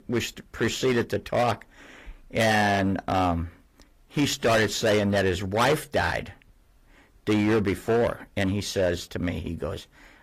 we proceeded to talk. and um, he started saying that his wife died the year before. And he says to me, he goes,